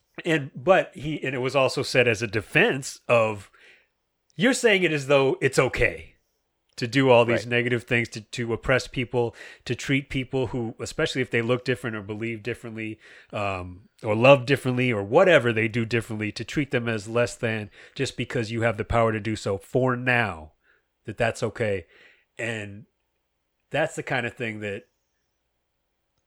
And but he and it was also said as a defense of you're saying it as though it's okay to do all these right. negative things, to to oppress people, to treat people who especially if they look different or believe differently, um, or love differently, or whatever they do differently, to treat them as less than just because you have the power to do so for now, that that's okay. And that's the kind of thing that